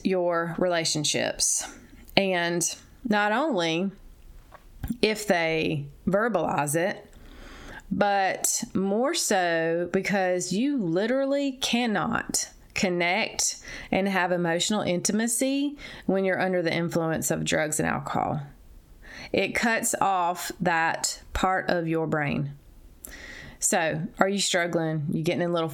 your relationships and not only if they verbalize it but more so because you literally cannot Connect and have emotional intimacy when you're under the influence of drugs and alcohol. It cuts off that part of your brain. So, are you struggling? You're getting in little